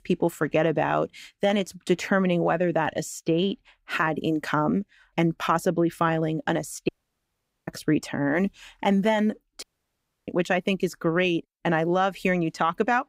people forget about. Then it's determining whether that estate had income and possibly filing an estate tax return. And then, to point, which I think is great, and I love hearing you talk about